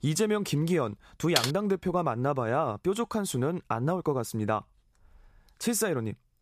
이재명, 김기현, 두 양당 대표가 만나봐야 뾰족한 수는 안 나올 것 같습니다. 7사이론님,